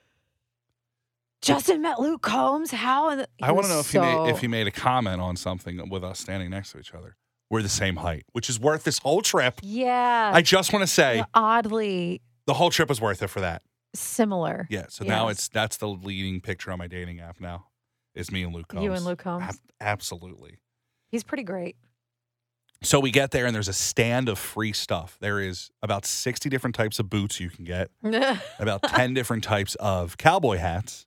Justin met Luke Combs. How? He I want to know if, so... he made, if he made a comment on something with us standing next to each other. We're the same height, which is worth this whole trip. Yeah, I just want to say the oddly, the whole trip is worth it for that. Similar. Yeah. So yes. now it's that's the leading picture on my dating app now, is me and Luke. Combs. You and Luke Combs. A- absolutely. He's pretty great. So we get there and there's a stand of free stuff. There is about sixty different types of boots you can get. about ten different types of cowboy hats.